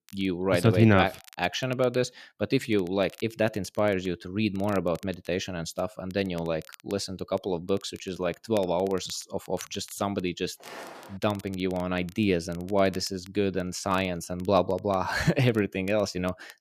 you right That's away to a- action about this. But if you like, if that inspires you to read more about meditation and stuff, and then you like listen to a couple of books, which is like twelve hours of of just somebody just. Dumping you on ideas and why this is good and science and blah blah blah everything else, you know,